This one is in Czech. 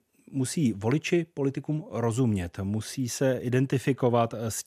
musí voliči politikům rozumět, musí se identifikovat s